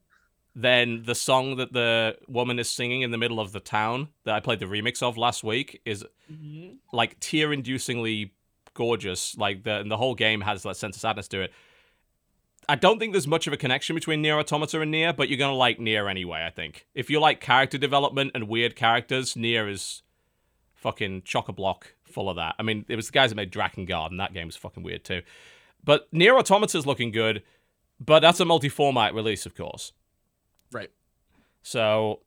then the song that the woman is singing in the middle of the town that I played the remix of last week is mm-hmm. like tear inducingly gorgeous. Like the, and the whole game has that like, sense of sadness to it. I don't think there's much of a connection between Near Automata and Nier, but you're going to like Nier anyway, I think. If you like character development and weird characters, Nier is fucking chock a block full of that. I mean, it was the guys that made Drakengard, and that game was fucking weird too. But Nier Automata is looking good, but that's a multi format release, of course. Right. So,